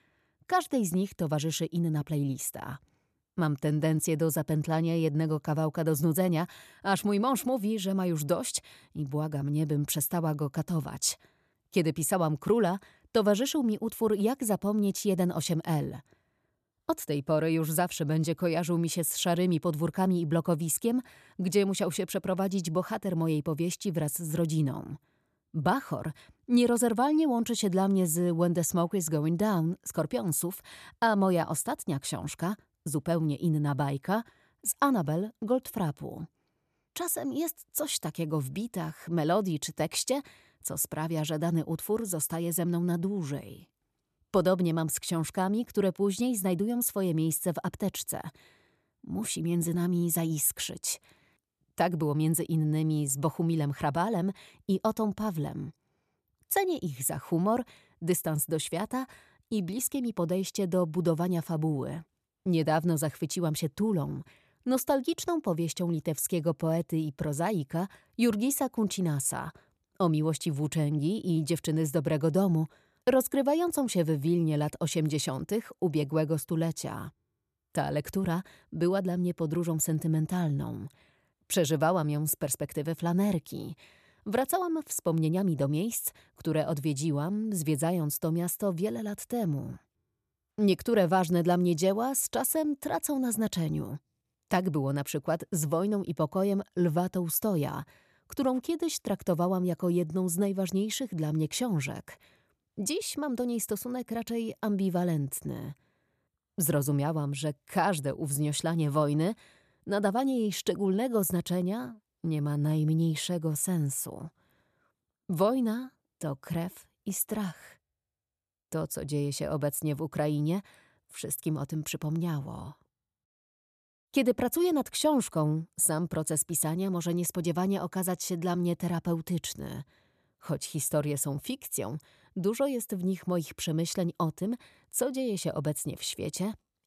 Każdej z nich towarzyszy inna playlista. Mam tendencję do zapętlania jednego kawałka do znudzenia, aż mój mąż mówi, że ma już dość i błaga mnie, bym przestała go katować. Kiedy pisałam króla, towarzyszył mi utwór: Jak zapomnieć 1.8L. Od tej pory już zawsze będzie kojarzył mi się z szarymi podwórkami i blokowiskiem, gdzie musiał się przeprowadzić bohater mojej powieści wraz z rodziną. Bachor nierozerwalnie łączy się dla mnie z When the smoke is going down Scorpionsów, a moja ostatnia książka zupełnie inna bajka z Annabel Goldfrapu. Czasem jest coś takiego w bitach, melodii czy tekście, co sprawia, że dany utwór zostaje ze mną na dłużej. Podobnie mam z książkami, które później znajdują swoje miejsce w apteczce. Musi między nami zaiskrzyć. Tak było między innymi z Bohumilem Hrabalem i Otą Pawlem. Cenię ich za humor, dystans do świata i bliskie mi podejście do budowania fabuły. Niedawno zachwyciłam się Tulą, nostalgiczną powieścią litewskiego poety i prozaika Jurgisa Kuncinasa o miłości włóczęgi i dziewczyny z dobrego domu. Rozgrywającą się w Wilnie lat 80. ubiegłego stulecia. Ta lektura była dla mnie podróżą sentymentalną. Przeżywałam ją z perspektywy flanerki. Wracałam wspomnieniami do miejsc, które odwiedziłam, zwiedzając to miasto wiele lat temu. Niektóre ważne dla mnie dzieła z czasem tracą na znaczeniu. Tak było na przykład z wojną i pokojem lwatą Stoja, którą kiedyś traktowałam jako jedną z najważniejszych dla mnie książek. Dziś mam do niej stosunek raczej ambiwalentny. Zrozumiałam, że każde uwznoślanie wojny, nadawanie jej szczególnego znaczenia, nie ma najmniejszego sensu. Wojna to krew i strach. To, co dzieje się obecnie w Ukrainie, wszystkim o tym przypomniało. Kiedy pracuję nad książką, sam proces pisania może niespodziewanie okazać się dla mnie terapeutyczny – Choć historie są fikcją, dużo jest w nich moich przemyśleń o tym, co dzieje się obecnie w świecie